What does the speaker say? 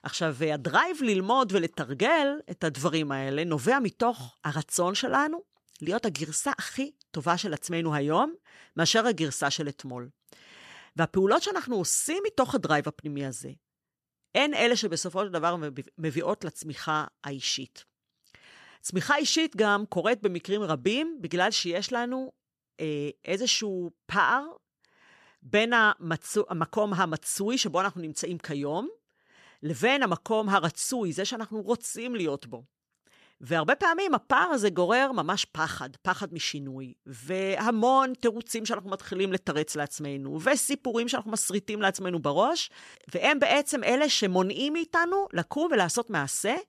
עכשיו, הדרייב ללמוד ולתרגל את הדברים האלה נובע מתוך הרצון שלנו להיות הגרסה הכי טובה של עצמנו היום, מאשר הגרסה של אתמול. והפעולות שאנחנו עושים מתוך הדרייב הפנימי הזה, הן אלה שבסופו של דבר מביאות לצמיחה האישית. צמיחה אישית גם קורית במקרים רבים בגלל שיש לנו אה, איזשהו פער בין המצו, המקום המצוי שבו אנחנו נמצאים כיום, לבין המקום הרצוי, זה שאנחנו רוצים להיות בו. והרבה פעמים הפער הזה גורר ממש פחד, פחד משינוי, והמון תירוצים שאנחנו מתחילים לתרץ לעצמנו, וסיפורים שאנחנו מסריטים לעצמנו בראש, והם בעצם אלה שמונעים מאיתנו לקום ולעשות מעשה,